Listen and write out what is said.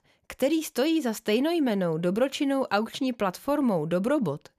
který stojí za stejnojmenou dobročinnou aukční platformou Dobrobot,